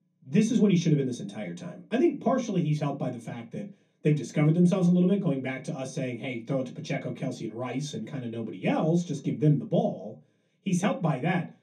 this is what he should have been this entire time i think partially he's helped by the fact that they've discovered themselves a little bit going back to us saying hey throw it to pacheco kelsey and rice and kind of nobody else just give them the ball he's helped by that